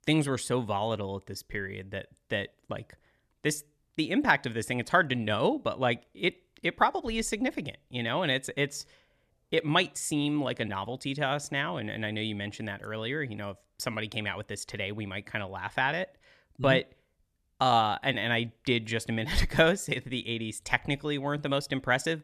things were so volatile at this period that that like this the impact of this thing, it's hard to know, but like it it probably is significant, you know, and it's it's it might seem like a novelty to us now, and, and I know you mentioned that earlier. You know, if somebody came out with this today, we might kind of laugh at it. Mm-hmm. But uh, and and I did just a minute ago say that the '80s technically weren't the most impressive.